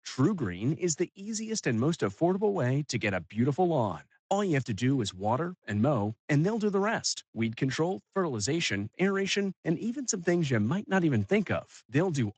True Green is the easiest and most affordable way to get a beautiful lawn. All you have to do is water and mow, and they'll do the rest: weed control, fertilization, aeration, and even some things you might not even think of. They'll do